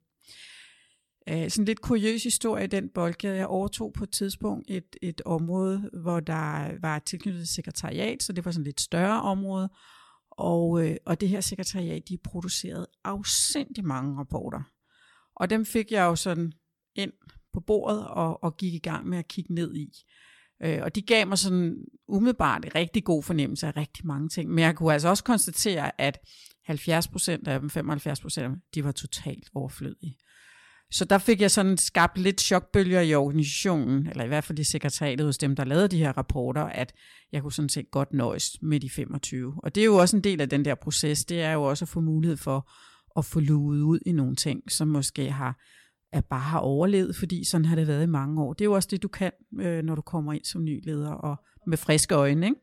Øh, sådan en lidt kuriøs historie, den boldkede, jeg overtog på et tidspunkt et, et område, hvor der var et tilknyttet sekretariat, så det var sådan et lidt større område. Og, og det her sekretariat, de producerede mange rapporter, og dem fik jeg jo sådan ind på bordet og, og gik i gang med at kigge ned i, og de gav mig sådan umiddelbart rigtig god fornemmelse af rigtig mange ting, men jeg kunne altså også konstatere, at 70% af dem, 75% af de var totalt overflødige. Så der fik jeg sådan skabt lidt chokbølger i organisationen, eller i hvert fald i sekretariatet hos dem, der lavede de her rapporter, at jeg kunne sådan set godt nøjes med de 25. Og det er jo også en del af den der proces, det er jo også at få mulighed for at få luet ud i nogle ting, som måske har, at bare har overlevet, fordi sådan har det været i mange år. Det er jo også det, du kan, når du kommer ind som ny leder, og med friske øjne, ikke?